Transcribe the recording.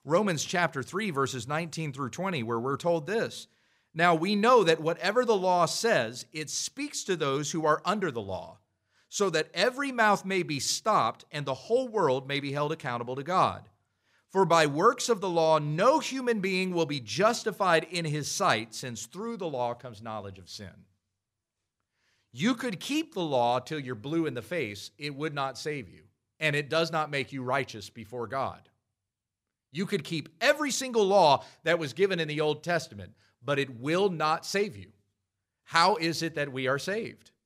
romans chapter 3 verses 19 through 20 where we're told this now we know that whatever the law says it speaks to those who are under the law so that every mouth may be stopped and the whole world may be held accountable to god For by works of the law, no human being will be justified in his sight, since through the law comes knowledge of sin. You could keep the law till you're blue in the face, it would not save you, and it does not make you righteous before God. You could keep every single law that was given in the Old Testament, but it will not save you. How is it that we are saved?